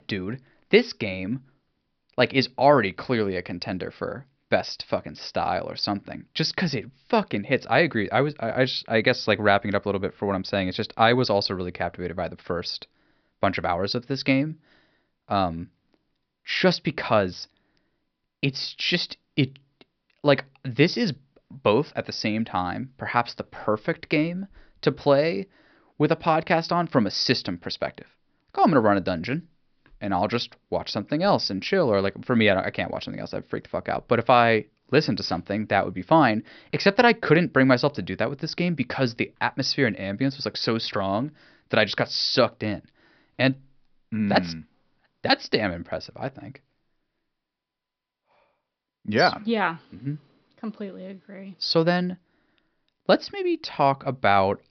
dude this game like is already clearly a contender for best fucking style or something just cuz it fucking hits i agree i was i I, just, I guess like wrapping it up a little bit for what i'm saying it's just i was also really captivated by the first bunch of hours of this game um just because it's just it like this is both at the same time perhaps the perfect game to play with a podcast on from a system perspective like, oh, i'm gonna run a dungeon and i'll just watch something else and chill or like for me i, don't, I can't watch anything else i'd freak the fuck out but if i listen to something that would be fine except that i couldn't bring myself to do that with this game because the atmosphere and ambience was like so strong that i just got sucked in and mm. that's that's damn impressive i think yeah yeah yeah mm-hmm completely agree. So then let's maybe talk about